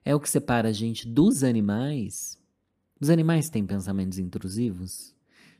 é o que separa a gente dos animais? Os animais têm pensamentos intrusivos?